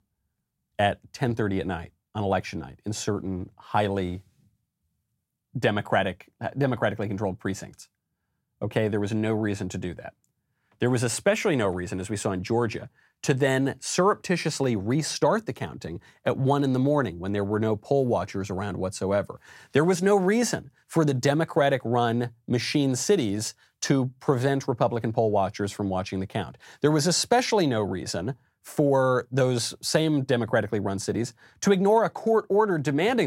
at 10:30 at night on election night in certain highly democratic democratically controlled precincts okay there was no reason to do that there was especially no reason as we saw in Georgia to then surreptitiously restart the counting at 1 in the morning when there were no poll watchers around whatsoever. There was no reason for the Democratic run machine cities to prevent Republican poll watchers from watching the count. There was especially no reason for those same Democratically run cities to ignore a court order